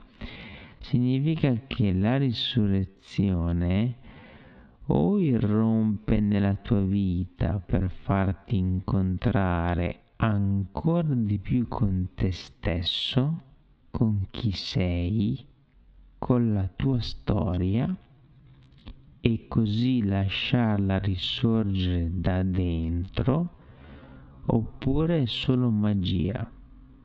Significa che la risurrezione o irrompe nella tua vita per farti incontrare ancora di più con te stesso, con chi sei, con la tua storia, e così lasciarla risorgere da dentro, oppure è solo magia,